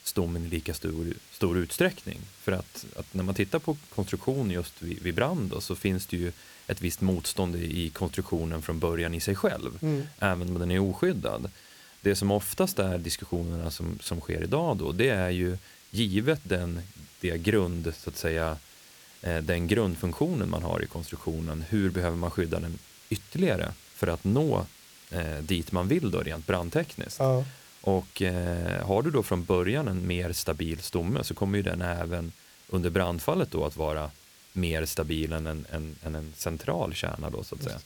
med i lika stor, stor utsträckning. För att, att när man tittar på konstruktion just vid, vid brand då, så finns det ju ett visst motstånd i, i konstruktionen från början i sig själv. Mm. Även om den är oskyddad. Det som oftast är diskussionerna som, som sker idag då det är ju givet den, det grund, så att säga, eh, den grundfunktionen man har i konstruktionen hur behöver man skydda den ytterligare för att nå eh, dit man vill då rent brandtekniskt. Ja. Och eh, har du då från början en mer stabil stomme så kommer ju den även under brandfallet då att vara mer stabil än, än, än, än en central kärna. Då, så att säga.